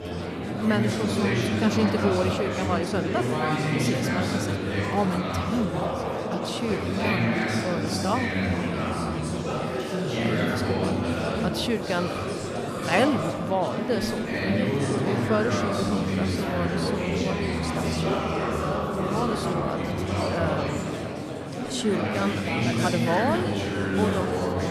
människor som, som kanske inte går i kyrkan varje söndag. precis Men så att säga. säger oh, men tänk att kyrkan gick före staten. Och den mm. att, att kyrkan själv valde så. Det var ju före 2000 så var det så då var det ju en stadskyrka och då var det så att um, kyrkan hade val och de